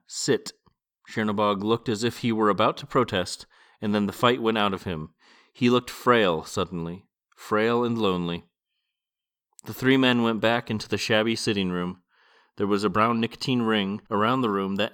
Sit. Chernabog looked as if he were about to protest, and then the fight went out of him. He looked frail suddenly frail and lonely the three men went back into the shabby sitting room there was a brown nicotine ring around the room that